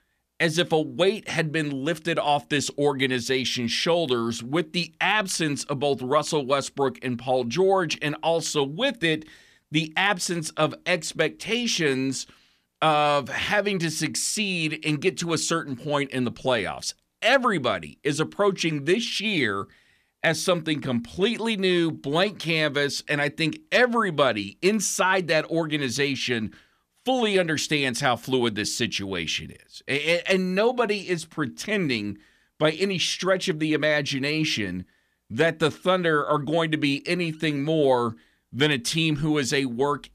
As if a weight had been lifted off this organization's shoulders with the absence of both Russell Westbrook and Paul George, and also with it, the absence of expectations of having to succeed and get to a certain point in the playoffs. Everybody is approaching this year as something completely new, blank canvas, and I think everybody inside that organization. Fully understands how fluid this situation is. And, and nobody is pretending by any stretch of the imagination that the Thunder are going to be anything more than a team who is a work